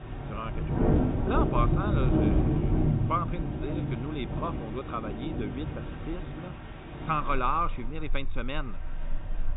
C'est vraiment quelque chose. Puis là, en passant, là, je ne suis pas en train de dire que nous, les profs, on doit travailler de 8 à 6, là, sans relâche, et venir les fins de semaine.